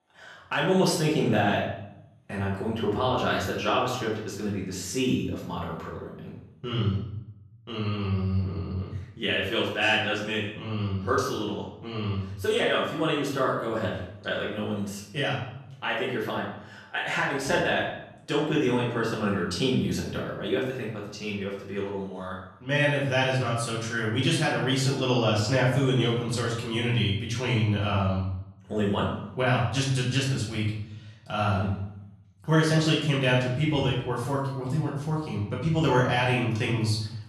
I'm almost thinking that, and I'm going to apologize that JavaScript is going to be the C of modern programming. Mm. Mm. Yeah, it feels bad, doesn't it? Mm. Hurts a little. Mm. So yeah, no. If you want to use Dart, go ahead. Right, like no one's yeah. I think you're fine. Uh, having said that, don't be the only person on your team using Dart. Right? You have to think about the team. You have to be a little more. Man, if that is not so true, we just had a recent little uh, snafu in the open source community between um, only one. Well, just just this week, uh, hmm. where essentially it came down to people that were forking. Well, they weren't forking, but people that were adding things